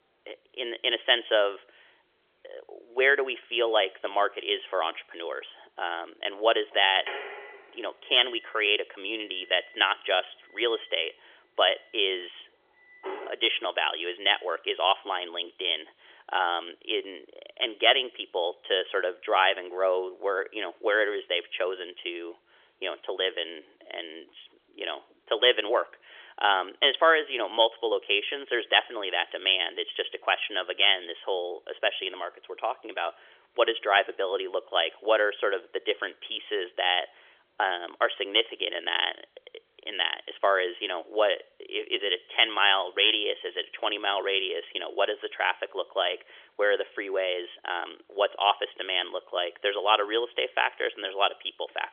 in in a sense of where do we feel like the market is for entrepreneurs? Um, and what is that you know can we create a community that's not just real estate but is additional value is network is offline LinkedIn um, in and getting people to sort of drive and grow where you know where it is they've chosen to, you know to live and and you know to live and work. Um, and as far as you know, multiple locations, there's definitely that demand. It's just a question of again, this whole, especially in the markets we're talking about, what does drivability look like? What are sort of the different pieces that um, are significant in that? In that, as far as you know, what is it a 10 mile radius? Is it a 20 mile radius? You know, what does the traffic look like? Where are the freeways? Um, what's office demand look like? There's a lot of real estate factors and there's a lot of people